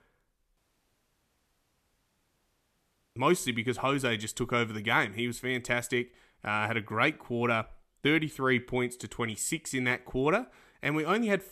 mostly because Jose just took over the game. He was fantastic, uh, had a great quarter, 33 points to 26 in that quarter. And we only had